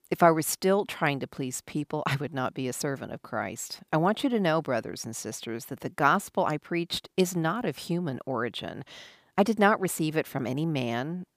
If I were still trying to please people, I would not be a servant of Christ. I want you to know, brothers and sisters, that the gospel I preached is not of human origin. I did not receive it from any man,